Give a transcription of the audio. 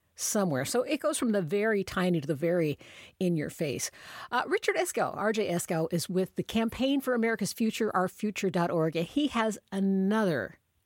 somewhere so it goes from the very tiny to the very in your face uh, richard esco rj esco is with the campaign for america's future our future.org he has another